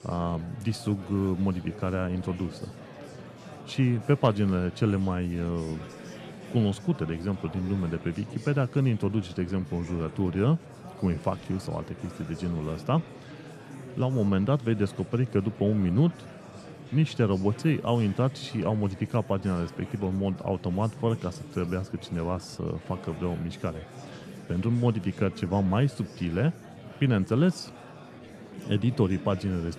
distrug uh, disug modificarea introdusă. Și pe paginile cele mai uh, cunoscute, de exemplu, din lume de pe Wikipedia, când introduci, de exemplu, o jurătură, cum e fac eu sau alte chestii de genul ăsta, la un moment dat vei descoperi că după un minut niște roboței au intrat și au modificat pagina respectivă în mod automat fără ca să trebuiască cineva să facă vreo mișcare. Pentru modificări ceva mai subtile, bineînțeles, editorii paginei